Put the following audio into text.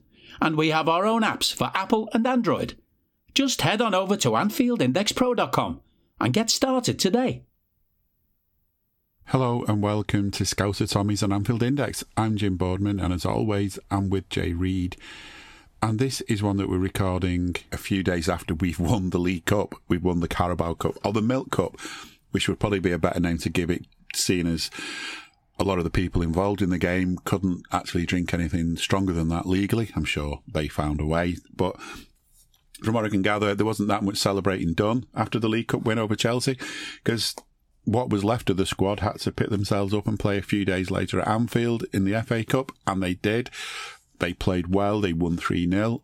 and we have our own apps for Apple and Android. Just head on over to AnfieldIndexPro.com and get started today. Hello and welcome to Scouser Tommy's and Anfield Index. I'm Jim Boardman, and as always, I'm with Jay Reed. And this is one that we're recording a few days after we've won the League Cup. We've won the Carabao Cup or the Milk Cup, which would probably be a better name to give it, seeing as a lot of the people involved in the game couldn't actually drink anything stronger than that legally. I'm sure they found a way. But from what I can gather, there wasn't that much celebrating done after the League Cup win over Chelsea because what was left of the squad had to pick themselves up and play a few days later at Anfield in the FA Cup, and they did. They played well, they won 3 0,